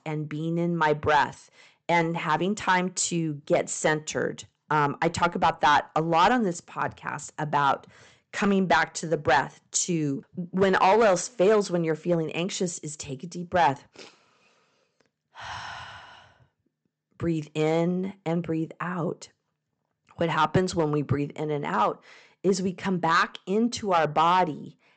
and being in my breath and having time to get centered um, i talk about that a lot on this podcast about coming back to the breath to when all else fails when you're feeling anxious is take a deep breath breathe in and breathe out what happens when we breathe in and out is we come back into our body